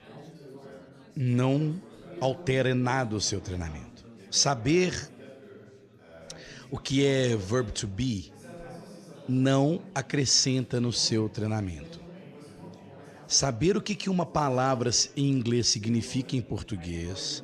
não altera nada o seu treinamento saber o que é verb to be, não acrescenta no seu treinamento. Saber o que uma palavra em inglês significa em português